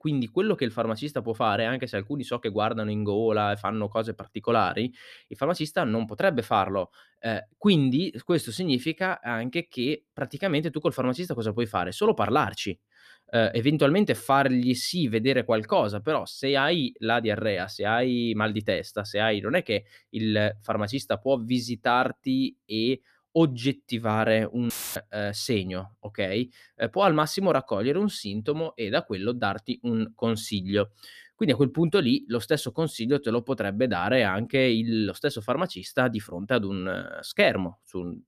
quello che il farmacista può fare, anche se alcuni so che guardano in gola e fanno cose particolari, il farmacista non potrebbe farlo. Eh, quindi questo significa anche che praticamente tu col farmacista cosa puoi fare? Solo parlarci, eh, eventualmente fargli sì vedere qualcosa, però se hai la diarrea, se hai mal di testa, se hai... non è che il farmacista può visitarti e oggettivare un eh, segno, ok? Eh, può al massimo raccogliere un sintomo e da quello darti un consiglio quindi a quel punto lì lo stesso consiglio te lo potrebbe dare anche il, lo stesso farmacista di fronte ad un eh, schermo sul